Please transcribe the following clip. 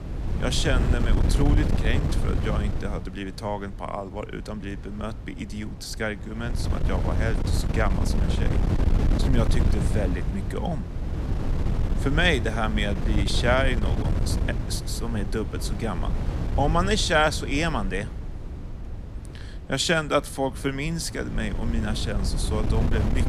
Jag kände mig otroligt kränkt för att jag inte hade blivit tagen på allvar utan blivit bemött med idiotiska argument som att jag var helt så gammal som en tjej. Som jag tyckte väldigt mycket om. För mig, det här med att bli kär i någon som är dubbelt så gammal. Om man är kär så är man det. Jag kände att folk förminskade mig och mina känslor så att de blev